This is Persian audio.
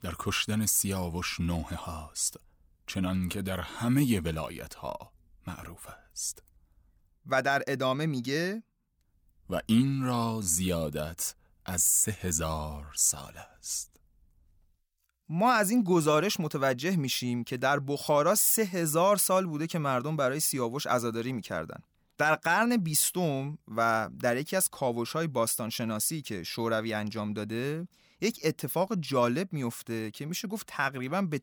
در کشتن سیاوش نوه هاست چنان که در همه ی ولایت ها معروف است و در ادامه میگه و این را زیادت از سه هزار سال است ما از این گزارش متوجه میشیم که در بخارا سه هزار سال بوده که مردم برای سیاوش ازاداری میکردن در قرن بیستم و در یکی از کاوش های باستانشناسی که شوروی انجام داده یک اتفاق جالب میفته که میشه گفت تقریبا به